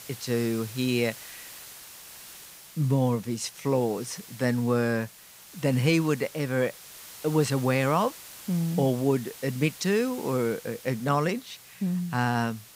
to hear more of his flaws than, were, than he would ever was aware of. Hmm. Or would admit to or acknowledge. Hmm. Uh,